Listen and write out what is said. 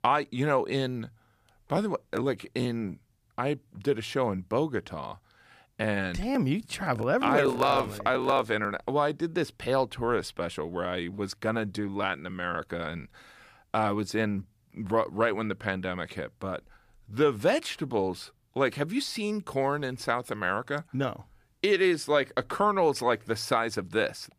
I, you know, in. By the way, like in I did a show in Bogota, and damn, you travel everywhere. I love California. I love internet. Well, I did this pale tourist special where I was gonna do Latin America, and I was in right when the pandemic hit. But the vegetables, like, have you seen corn in South America? No. It is like a kernel is like the size of this.